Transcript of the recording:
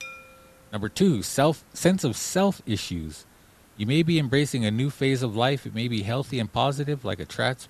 number two self sense of self issues. You may be embracing a new phase of life. It may be healthy and positive, like a